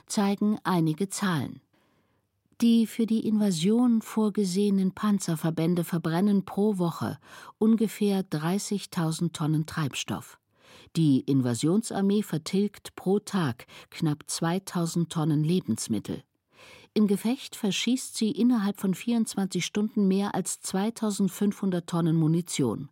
zeigen einige Zahlen. Die für die Invasion vorgesehenen Panzerverbände verbrennen pro Woche ungefähr 30.000 Tonnen Treibstoff. Die Invasionsarmee vertilgt pro Tag knapp 2.000 Tonnen Lebensmittel. Im Gefecht verschießt sie innerhalb von 24 Stunden mehr als 2.500 Tonnen Munition.